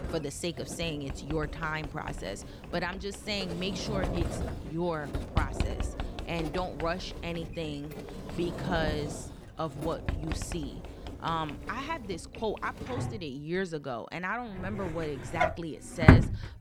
for the sake of saying it's your time process, but I'm just saying make sure it's your process and don't rush anything because. Of what you see, um, I have this quote. I posted it years ago, and I don't remember what exactly it says.